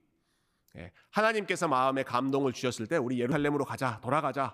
예, 하나님께서 마음의 감동을 주셨을 때 우리 예루살렘으로 가자 돌아가자